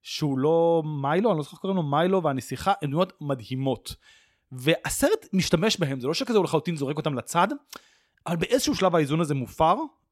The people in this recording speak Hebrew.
שהוא לא מיילו אני לא לו מיילו, והנסיכה הן מדהימות. והסרט משתמש בהם זה לא שכזה הוא לחלוטין זורק אותם לצד. אבל באיזשהו שלב האיזון הזה מופר.